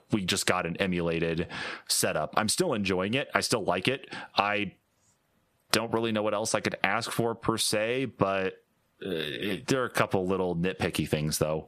we just got an emulated setup i'm still enjoying it i still like it i don't really know what else i could ask for per se but it, there are a couple little nitpicky things though